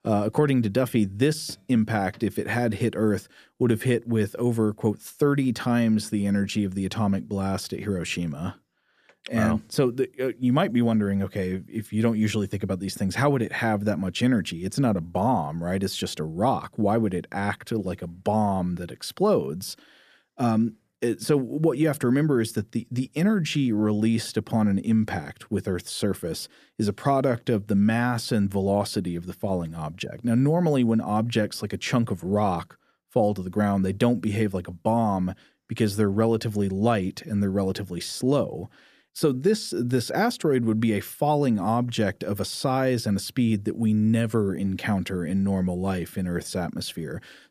according to Duffy, this impact, if it had hit Earth, would have hit with over quote thirty times the energy of the atomic blast at Hiroshima. And wow. so the, you might be wondering, okay, if you don't usually think about these things, how would it have that much energy? It's not a bomb, right? It's just a rock. Why would it act like a bomb that explodes? Um, it, so what you have to remember is that the the energy released upon an impact with Earth's surface is a product of the mass and velocity of the falling object. Now, normally, when objects like a chunk of rock fall to the ground, they don't behave like a bomb because they're relatively light and they're relatively slow. So this this asteroid would be a falling object of a size and a speed that we never encounter in normal life in Earth's atmosphere.